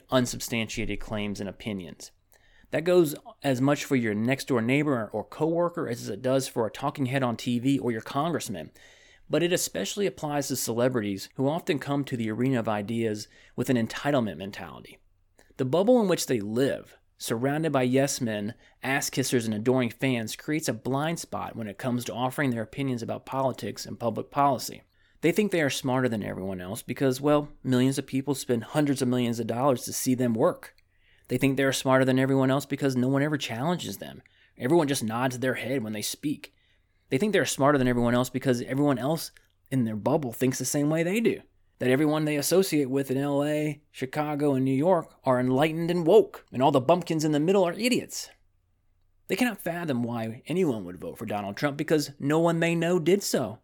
unsubstantiated claims and opinions that goes as much for your next-door neighbor or coworker as it does for a talking head on tv or your congressman but it especially applies to celebrities who often come to the arena of ideas with an entitlement mentality the bubble in which they live surrounded by yes men ass kissers and adoring fans creates a blind spot when it comes to offering their opinions about politics and public policy they think they are smarter than everyone else because, well, millions of people spend hundreds of millions of dollars to see them work. They think they are smarter than everyone else because no one ever challenges them. Everyone just nods their head when they speak. They think they are smarter than everyone else because everyone else in their bubble thinks the same way they do. That everyone they associate with in LA, Chicago, and New York are enlightened and woke, and all the bumpkins in the middle are idiots. They cannot fathom why anyone would vote for Donald Trump because no one they know did so.